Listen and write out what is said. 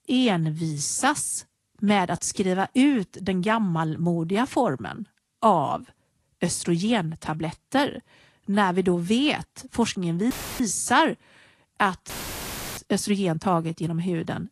envisas med att skriva ut den gammalmodiga formen av östrogentabletter. När vi då vet, forskningen visar, att östrogentaget genom huden